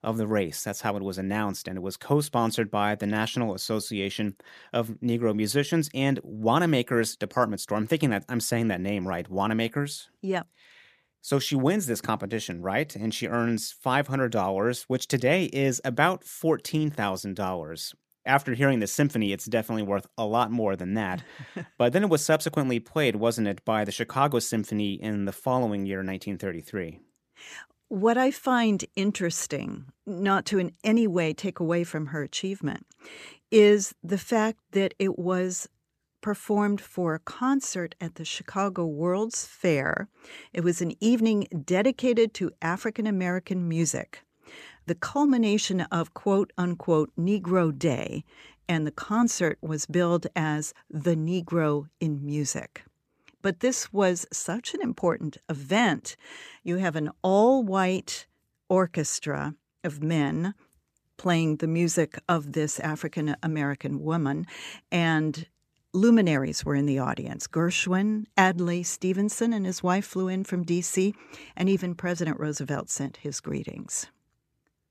of the race. That's how it was announced. And it was co sponsored by the National Association of Negro Musicians and Wanamaker's Department Store. I'm thinking that I'm saying that name right Wanamaker's? Yeah. So she wins this competition, right? And she earns $500, which today is about $14,000. After hearing the symphony, it's definitely worth a lot more than that. But then it was subsequently played, wasn't it, by the Chicago Symphony in the following year, 1933? What I find interesting, not to in any way take away from her achievement, is the fact that it was. Performed for a concert at the Chicago World's Fair. It was an evening dedicated to African American music, the culmination of quote unquote Negro Day, and the concert was billed as The Negro in Music. But this was such an important event. You have an all white orchestra of men playing the music of this African American woman, and luminaries were in the audience gershwin adlai stevenson and his wife flew in from d.c and even president roosevelt sent his greetings